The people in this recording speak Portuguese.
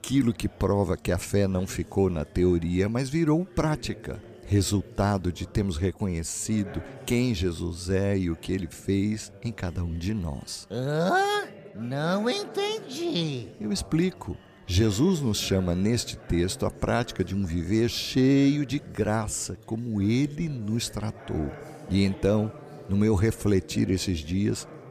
que prova que a fé não ficou na teoria, mas virou prática. Resultado de termos reconhecido quem Jesus é e o que ele fez em cada um de nós. ah oh, Não entendi. Eu explico. Jesus nos chama neste texto a prática de um viver cheio de graça como ele nos tratou. E então, no meu refletir esses dias,